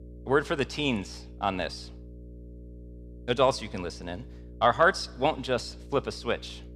A word for the teens on this. Adults, you can listen in. Our hearts won't just flip a switch